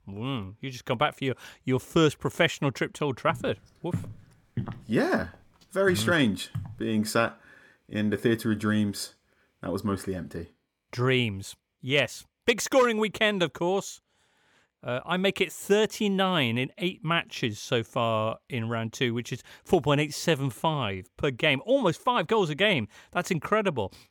Mm, you just come back for your, your first professional trip to Old Trafford. Woof. Yeah, very mm. strange being sat in the theatre of dreams that was mostly empty. Dreams, yes. Big scoring weekend, of course. Uh, I make it thirty nine in eight matches so far in round two, which is four point eight seven five per game, almost five goals a game. That's incredible.